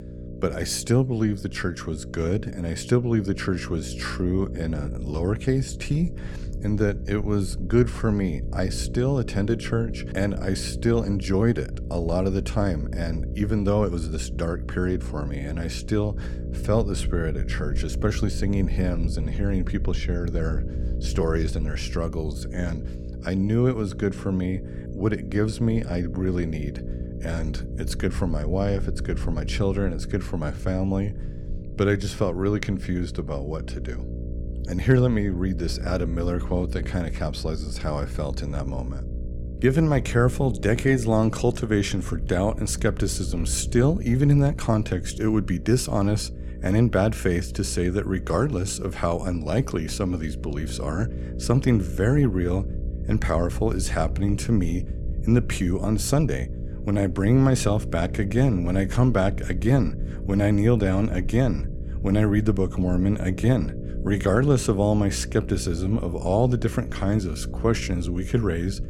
but I still believe the church was good, and I still believe the church was true in a lowercase T, and that it was good for me. I still attended church and I still enjoyed it a lot of the time. And even though it was this dark period for me, and I still felt the spirit at church, especially singing hymns and hearing people share their stories and their struggles. And I knew it was good for me. What it gives me, I really need. And it's good for my wife, it's good for my children, it's good for my family. But I just felt really confused about what to do. And here, let me read this Adam Miller quote that kind of capsulizes how I felt in that moment. Given my careful, decades long cultivation for doubt and skepticism, still, even in that context, it would be dishonest and in bad faith to say that, regardless of how unlikely some of these beliefs are, something very real and powerful is happening to me in the pew on Sunday when i bring myself back again when i come back again when i kneel down again when i read the book of mormon again regardless of all my skepticism of all the different kinds of questions we could raise